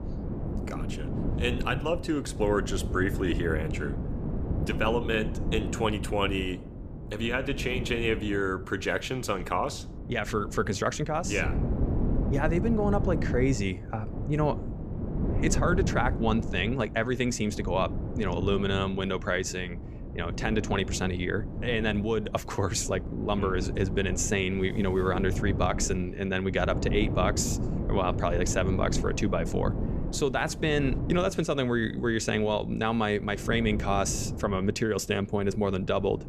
gotcha and i'd love to explore just briefly here andrew development in 2020 have you had to change any of your projections on costs yeah for for construction costs yeah yeah they've been going up like crazy uh, you know it's hard to track one thing like everything seems to go up you know aluminum window pricing you know 10 to 20% a year and then wood of course like lumber mm. is, has been insane we you know we were under three bucks and and then we got up to eight bucks well probably like seven bucks for a two by four so that's been, you know, that's been something where you're, where you're saying, well, now my my framing costs from a material standpoint is more than doubled.